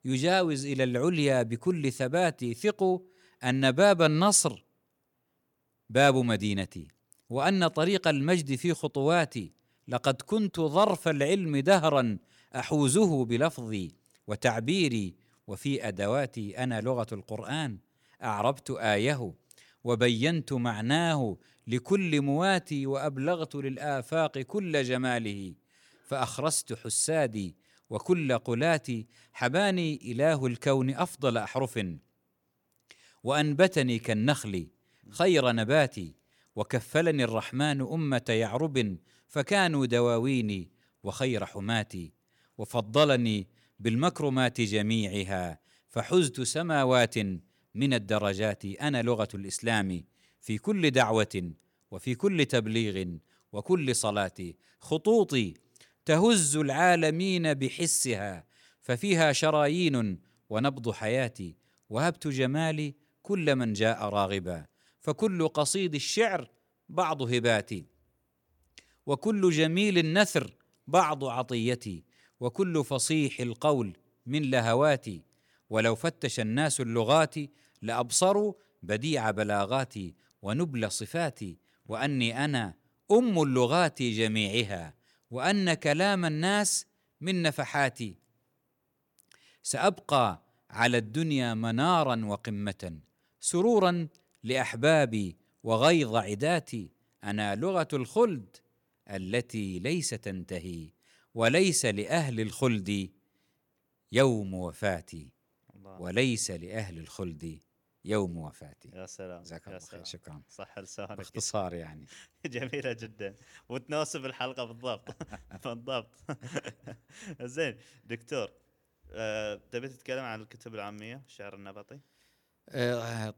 يجاوز إلى العليا بكل ثبات ثقوا أن باب النصر باب مدينتي وان طريق المجد في خطواتي لقد كنت ظرف العلم دهرا احوزه بلفظي وتعبيري وفي ادواتي انا لغه القران اعربت ايه وبينت معناه لكل مواتي وابلغت للافاق كل جماله فاخرست حسادي وكل قلاتي حباني اله الكون افضل احرف وانبتني كالنخل خير نباتي وكفلني الرحمن امه يعرب فكانوا دواويني وخير حماتي وفضلني بالمكرمات جميعها فحزت سماوات من الدرجات انا لغه الاسلام في كل دعوه وفي كل تبليغ وكل صلاه خطوطي تهز العالمين بحسها ففيها شرايين ونبض حياتي وهبت جمالي كل من جاء راغبا فكل قصيد الشعر بعض هباتي وكل جميل النثر بعض عطيتي وكل فصيح القول من لهواتي ولو فتش الناس اللغات لابصروا بديع بلاغاتي ونبل صفاتي واني انا ام اللغات جميعها وان كلام الناس من نفحاتي سابقى على الدنيا منارا وقمه سرورا لأحبابي وغيظ عداتي أنا لغة الخلد التي ليس تنتهي وليس لأهل الخلد يوم وفاتي وليس لأهل الخلد يوم وفاتي, الله الله وفاتي سلام يا سلام يا سلام. شكرا صح لسانك باختصار يعني جميلة جدا وتناسب الحلقة بالضبط بالضبط زين دكتور تبي تتكلم عن الكتب العامية الشعر النبطي آه